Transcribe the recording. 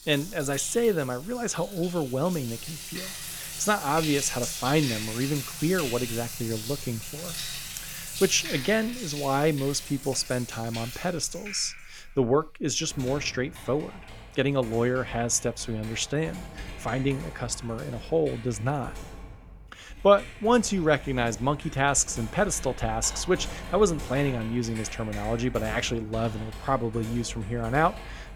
And as I say them, I realize how overwhelming they can feel. It's not obvious how to find them or even clear what exactly you're looking for. Which, again, is why most people spend time on pedestals. The work is just more straightforward. Getting a lawyer has steps we understand, finding a customer in a hole does not. But once you recognize monkey tasks and pedestal tasks, which I wasn't planning on using as terminology, but I actually love and will probably use from here on out,